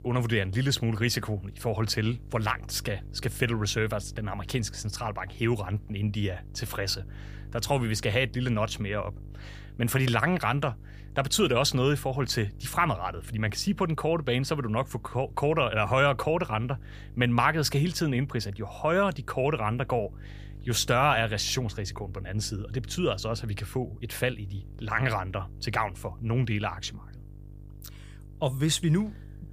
undervurderer en lille smule risiko i forhold til, hvor langt skal, skal Federal Reserve, altså den amerikanske centralbank, hæve renten, inden de er tilfredse. Der tror vi, vi skal have et lille notch mere op. Men for de lange renter, der betyder det også noget i forhold til de fremadrettede. Fordi man kan sige at på den korte bane, så vil du nok få kortere eller højere korte renter. Men markedet skal hele tiden indprise, at jo højere de korte renter går, jo større er recessionsrisikoen på den anden side. Og det betyder altså også, at vi kan få et fald i de lange renter til gavn for nogle dele af aktiemarkedet. Og hvis vi nu